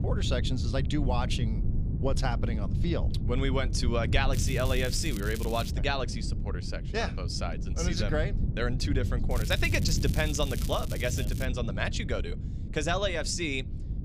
sections as I do watching what's happening on the field. When we went to uh, Galaxy LAFC, we were able to watch right. the Galaxy supporter section yeah. on both sides and, and see it was great. They're in two different corners. I think it just depends on the club. I guess yeah. it depends on the match you go to because LAFC.